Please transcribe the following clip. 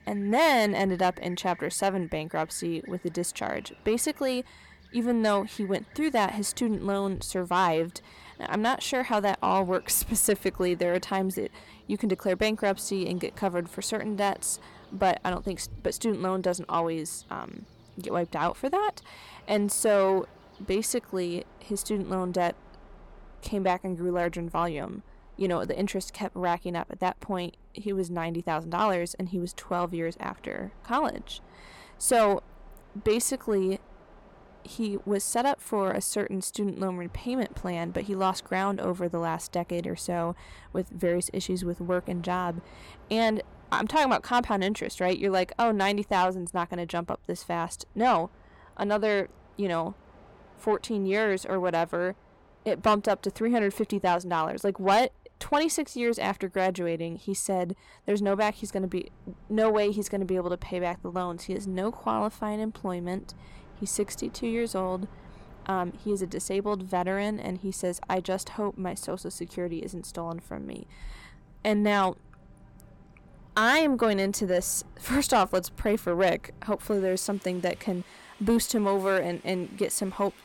and then ended up in Chapter 7 bankruptcy with a discharge. Basically, even though he went through that, his student loan survived. I'm not sure how that all works specifically. There are times that you can declare bankruptcy and get covered for certain debts, but I don't think, but student loan doesn't always um, get wiped out for that. And so basically, his student loan debt came back and grew larger in volume you know the interest kept racking up at that point he was $90,000 and he was 12 years after college so basically he was set up for a certain student loan repayment plan but he lost ground over the last decade or so with various issues with work and job and i'm talking about compound interest right you're like oh 90,000 is not going to jump up this fast no another you know 14 years or whatever it bumped up to $350,000 like what 26 years after graduating he said there's no back he's going to be no way he's going to be able to pay back the loans he has no qualifying employment he's 62 years old um, he is a disabled veteran and he says i just hope my social security isn't stolen from me and now i am going into this first off let's pray for rick hopefully there's something that can boost him over and, and get some hope